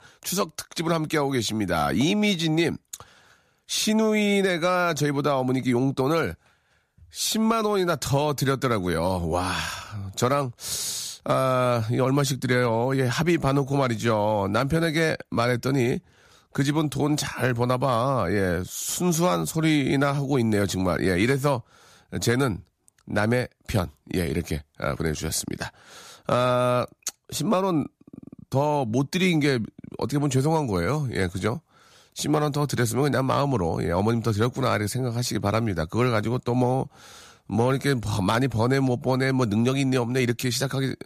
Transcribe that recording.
추석 특집을 함께하고 계십니다. 이미지님, 신우인네가 저희보다 어머니께 용돈을 10만원이나 더 드렸더라고요. 와, 저랑, 아 얼마씩 드려요? 예, 합의 봐놓고 말이죠. 남편에게 말했더니, 그 집은 돈잘 버나봐. 예, 순수한 소리나 하고 있네요, 정말. 예, 이래서, 쟤는 남의 편. 예, 이렇게 보내주셨습니다. 아 10만원, 더못 드린 게 어떻게 보면 죄송한 거예요. 예, 그죠. 10만 원더 드렸으면 그냥 마음으로 예, 어머님더 드렸구나 이렇게 생각하시기 바랍니다. 그걸 가지고 또뭐 뭐 이렇게 많이 보내 못 보내 뭐 능력이 있네없네 이렇게,